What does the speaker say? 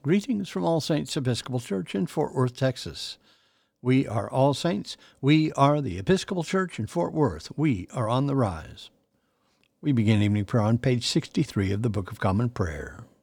greetings from all saints episcopal church in fort worth texas we are all saints we are the episcopal church in fort worth we are on the rise we begin evening prayer on page 63 of the book of common prayer